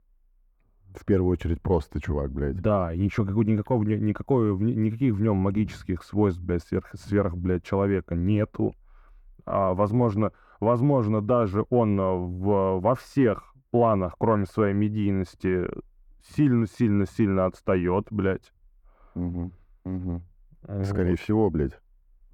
В первую очередь просто чувак, блядь. Да, ничего никакого, никакого никаких в нем магических свойств, блядь, сверх сверх, блядь, человека нету. А возможно, возможно даже он в во всех планах, кроме своей медийности, сильно сильно сильно отстает, блядь. угу, угу. Скорее всего, блядь.